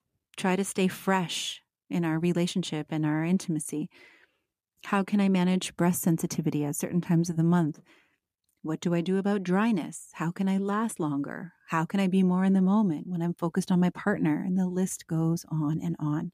try to stay fresh in our relationship and our intimacy? How can I manage breast sensitivity at certain times of the month? What do I do about dryness? How can I last longer? How can I be more in the moment when I'm focused on my partner? And the list goes on and on.